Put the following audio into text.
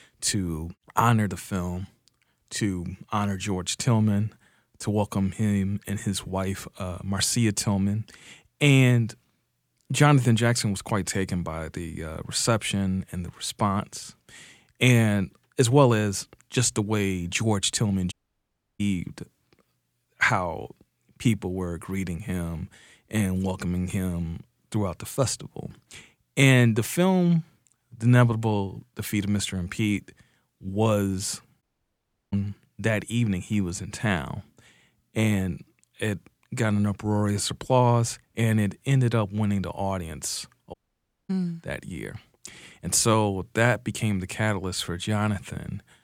to honor the film to honor George Tillman to welcome him and his wife uh, Marcia Tillman and Jonathan Jackson was quite taken by the uh, reception and the response and as well as just the way George Tillman Jr received how people were greeting him and welcoming him throughout the festival and the film the inevitable defeat of Mister and Pete was shown that evening. He was in town, and it got an uproarious applause. And it ended up winning the audience award mm. that year. And so that became the catalyst for Jonathan